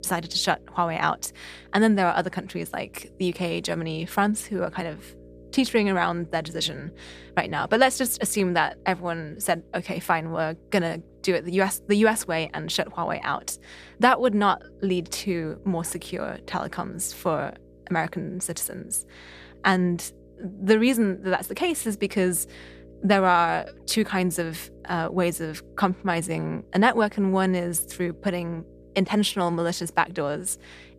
decided to shut Huawei out. And then there are other countries like the UK, Germany, France, who are kind of teetering around their decision right now. But let's just assume that everyone said, okay, fine, we're going to. Do it the US, the US way and shut Huawei out. That would not lead to more secure telecoms for American citizens. And the reason that that's the case is because there are two kinds of uh, ways of compromising a network. And one is through putting intentional malicious backdoors